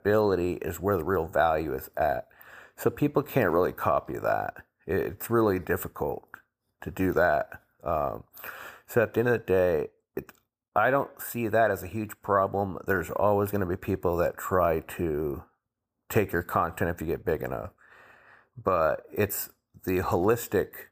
is where the real value is at so people can't really copy that it's really difficult to do that um, so at the end of the day it, i don't see that as a huge problem there's always going to be people that try to take your content if you get big enough but it's the holistic